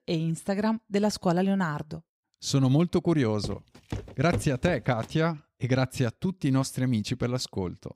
e Instagram della Scuola Leonardo. Sono molto curioso. Grazie a te, Katia. E grazie a tutti i nostri amici per l'ascolto.